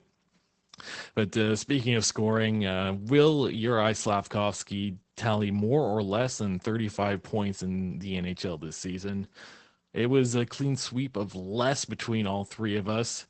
but uh, speaking of scoring, uh, will your eye Slavkovski tally more or less than 35 points in the NHL this season? It was a clean sweep of less between all three of us